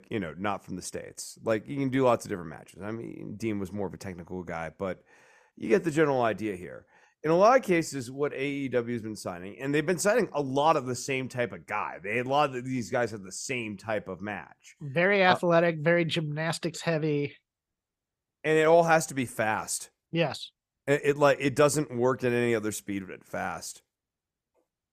you know, not from the states. Like, you can do lots of different matches. I mean, Dean was more of a technical guy, but you get the general idea here. In a lot of cases, what AEW has been signing, and they've been signing a lot of the same type of guy. They a lot of these guys have the same type of match. Very athletic, uh, very gymnastics heavy, and it all has to be fast. Yes, it, it like it doesn't work at any other speed but fast